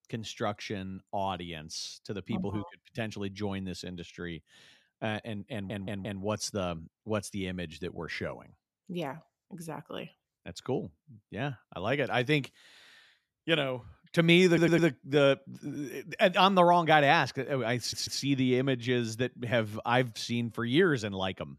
construction audience to the people uh-huh. who could potentially join this industry uh, and and what's the what's the image that we're showing yeah exactly that's cool yeah i like it i think you know to me the the i'm the wrong guy to ask i see the images that have i've seen for years and like them